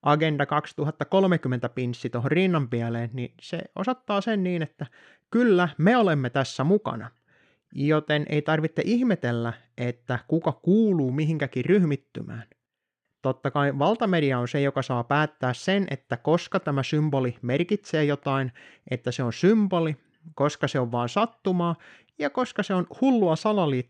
Agenda 2030-pinssi tuohon rinnanpieleen, niin se osoittaa sen niin, että kyllä, me olemme tässä mukana. Joten ei tarvitse ihmetellä, että kuka kuuluu mihinkäkin ryhmittymään. Totta kai valtamedia on se, joka saa päättää sen, että koska tämä symboli merkitsee jotain, että se on symboli, koska se on vaan sattumaa ja koska se on hullua